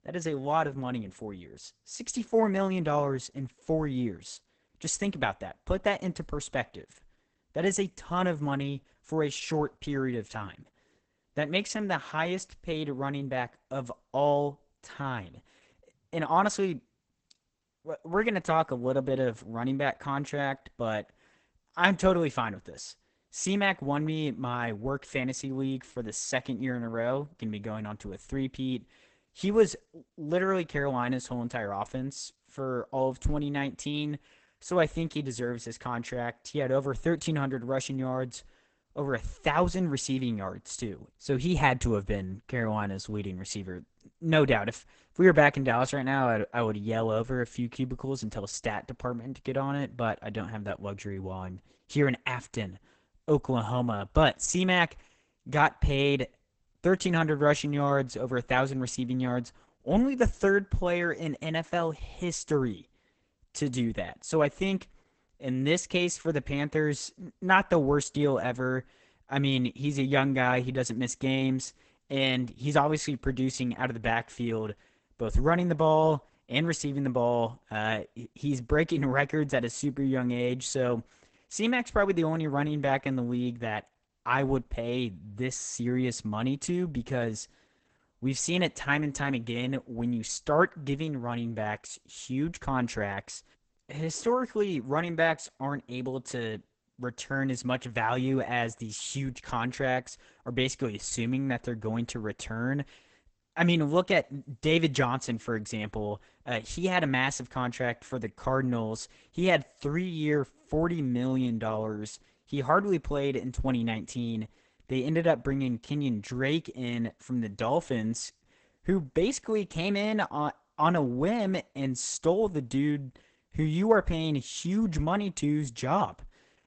That is a lot of money in four years. $64 million in four years. Just think about that. Put that into perspective. That is a ton of money for a short period of time. That makes him the highest paid running back of all time. And honestly, we're gonna talk a little bit of running back contract, but I'm totally fine with this. C won me my work fantasy league for the second year in a row, gonna be going on to a three-peat. He was literally Carolina's whole entire offense for all of 2019, so I think he deserves his contract. He had over 1,300 rushing yards, over a thousand receiving yards too. So he had to have been Carolina's leading receiver, no doubt. If, if we were back in Dallas right now, I'd, I would yell over a few cubicles and tell stat department to get on it, but I don't have that luxury while I'm here in Afton, Oklahoma. But CMC got paid. 1,300 rushing yards, over 1,000 receiving yards, only the third player in NFL history to do that. So I think in this case for the Panthers, not the worst deal ever. I mean, he's a young guy, he doesn't miss games, and he's obviously producing out of the backfield, both running the ball and receiving the ball. Uh, he's breaking records at a super young age. So CMAX probably the only running back in the league that. I would pay this serious money to because we've seen it time and time again. When you start giving running backs huge contracts, historically, running backs aren't able to return as much value as these huge contracts are basically assuming that they're going to return. I mean, look at David Johnson, for example. Uh, he had a massive contract for the Cardinals, he had three year, $40 million. He hardly played in 2019. They ended up bringing Kenyon Drake in from the Dolphins who basically came in on, on a whim and stole the dude who you are paying huge money to's job.